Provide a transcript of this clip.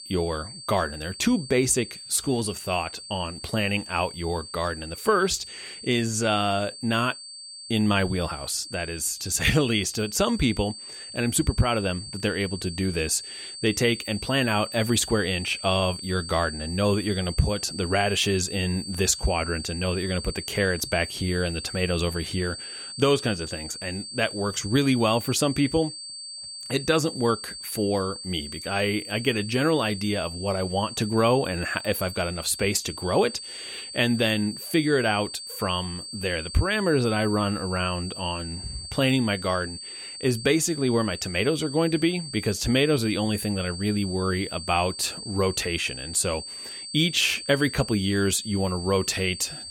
your garden. there are two basic schools of thought on planning out your garden. and the first is uh, not in my wheelhouse. that is to say the least. But some people, and i'm super proud of them, that they're able to do this. they take and plan out every square inch of your garden and know that you're going to put the radishes in this quadrant and know that you're going to put the carrots back here and the tomatoes over here. those kinds of things. and that works really well for some people. It doesn't work for me because I, I get a general idea of what I want to grow and if I've got enough space to grow it, and then figure it out from there. The parameters that I run around on planting my garden is basically where my tomatoes are going to be because tomatoes are the only thing that I really worry about rotation. and so each every couple of years you want to rotate